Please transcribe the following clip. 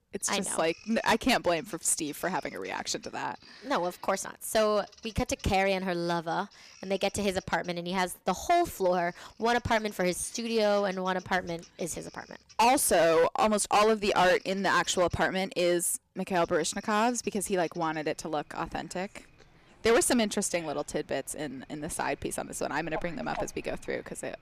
It's just I like, I can't blame for Steve for having a reaction to that. No, of course not. So we cut to Carrie and her lover, and they get to his apartment, and he has the whole floor, one apartment for his studio, and one apartment is his apartment. Also, almost all of the art in the actual apartment is Mikhail Borishnikov's because he, like, wanted it to look authentic. There were some interesting little tidbits in, in the side piece on this one. I'm going to bring them up as we go through because I